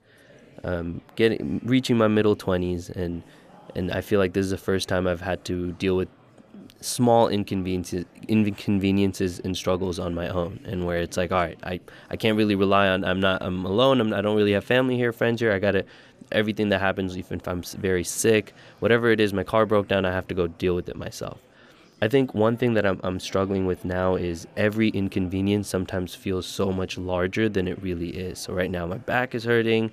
um, getting reaching my middle 20s and and i feel like this is the first time i've had to deal with small inconveniences, inconveniences and struggles on my own and where it's like all right I, I can't really rely on I'm not I'm alone I'm not, I don't really have family here friends here I got to everything that happens even if I'm very sick whatever it is my car broke down I have to go deal with it myself I think one thing that I'm, I'm struggling with now is every inconvenience sometimes feels so much larger than it really is so right now my back is hurting